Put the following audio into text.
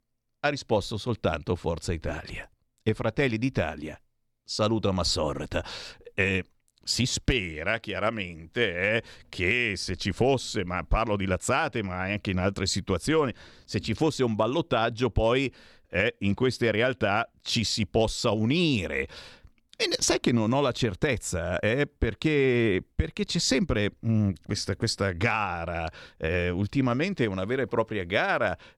Ha risposto soltanto Forza Italia. E Fratelli d'Italia, saluta Massorreta. Eh, si spera chiaramente eh, che se ci fosse, ma parlo di Lazzate, ma anche in altre situazioni, se ci fosse un ballottaggio, poi eh, in queste realtà ci si possa unire. Sai che non ho la certezza eh? perché, perché c'è sempre mh, questa, questa gara? Eh, ultimamente, una vera e propria gara